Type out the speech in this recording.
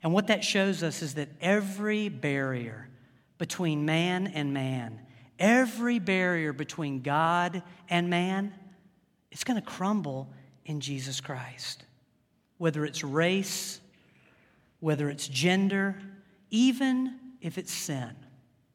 And what that shows us is that every barrier between man and man, every barrier between God and man, it's going to crumble in Jesus Christ. Whether it's race, whether it's gender, even if it's sin,